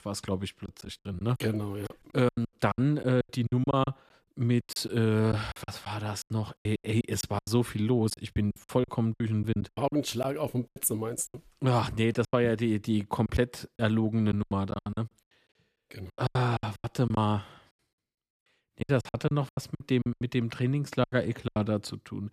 war es glaube ich plötzlich drin, ne? Genau, ja. Ähm, dann äh, die Nummer mit äh, was war das noch? Ey, ey, es war so viel los, ich bin vollkommen durch den Wind. Morgenschlag auf dem Bett, so meinst du? Ach nee, das war ja die, die komplett erlogene Nummer da, ne? Genau. Ah, warte mal. Nee, das hatte noch was mit dem mit dem Trainingslager Eklada zu tun.